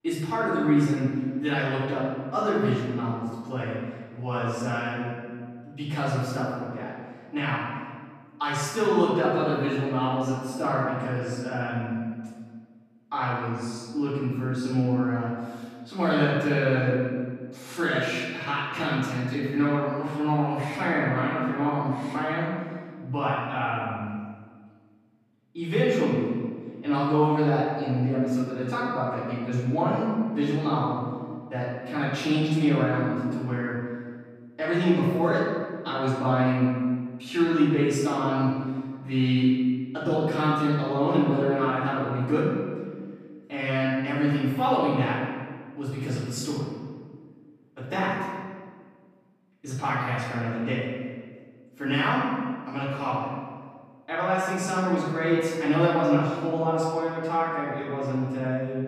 is part of the reason that I looked up other visual novels to play was uh, because of stuff like that. Now, I still looked up other visual novels at the start because. Um, I was looking for some more uh, some more of that uh, fresh, hot content, if you, know if you know what I'm saying, right? If you know what I'm saying. But um, eventually, and I'll go over that in the episode that I talk about that game, there's one visual novel that kind of changed me around to where everything before it I was buying purely based on the adult content alone and whether or not I thought it would be good. And everything following that was because of the story. But that is a podcast for another day. For now, I'm going to call it. Everlasting Summer was great. I know that wasn't a whole lot of spoiler talk, I, it wasn't uh,